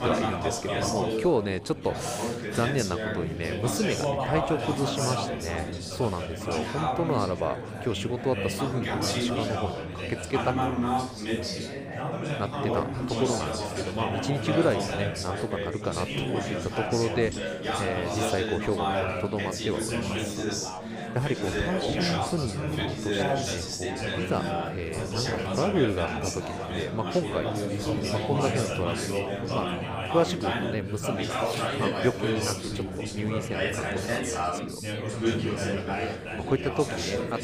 てはいるんですけれども、今日ね、ちょっと残念なことにね、娘がね、体調崩しましてね、そうなんですよ。本当のならば、今日仕事終わったらすぐに、石川の方に駆けつけたくなってたところなんですけど、まあ、一日ぐらいはね、なんとかなるかな、といったところで、えー、実際、こう、兵庫の方に留まってはおります。やはり、こう、単身赴任の身としてね、こう、いざ、えー、なんかトラブルがあった時って、まあ、今回、まあ、こんだけのトラブル、まあ、詳しく言うとね、娘が病気になってちょっと入院せなあかんことになったんですけど、まあ、こういった時ね、あ